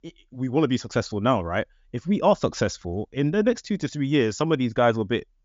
it, we want to be successful now, right? If we are successful in the next two to three years, some of these guys will bit